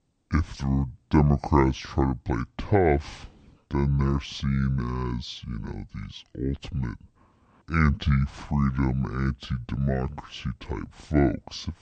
If the Democrats try to play tough, then they're seen as you know these ultimate anti-freedom, anti-democracy type folks. If